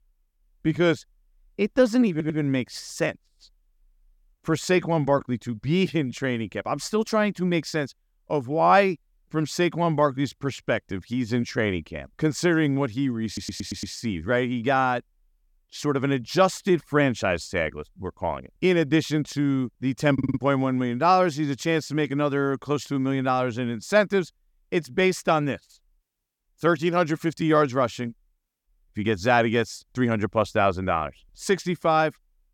because it doesn't even make sense for Saquon Barkley to be in training camp. I'm still trying to make sense of why, from Saquon Barkley's perspective, he's in training camp, considering what he received, right? He got. Sort of an adjusted franchise tag, we're calling it. In addition to the $10.1 million, he's a chance to make another close to a million dollars in incentives. It's based on this: 1,350 yards rushing. If he gets that, he gets $300 plus thousand dollars.